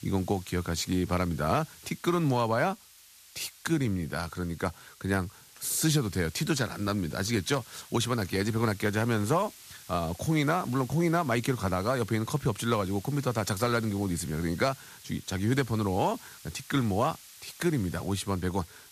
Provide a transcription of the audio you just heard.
이건 꼭 기억하시기 바랍니다. 티끌은 모아봐야 티끌입니다. 그러니까 그냥 쓰셔도 돼요. 티도 잘안 납니다. 아시겠죠? 50원 아끼야지, 100원 아끼야지 하면서 어, 콩이나 물론 콩이나 마이크로 가다가 옆에 있는 커피 엎질러 가지고 컴퓨터 다 작살 나는 경우도 있습니다. 그러니까 자기 휴대폰으로 티끌 모아 티끌입니다. 50원, 100원. 어,